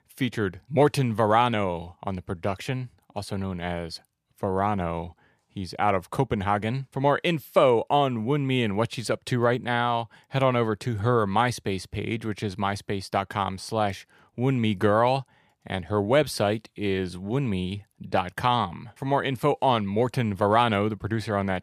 featured Morton Varano on the production, also known as Varano. He's out of Copenhagen. For more info on Wunmi and what she's up to right now, head on over to her MySpace page, which is myspacecom girl, and her website is wunmi.com. For more info on Morton Varano, the producer on that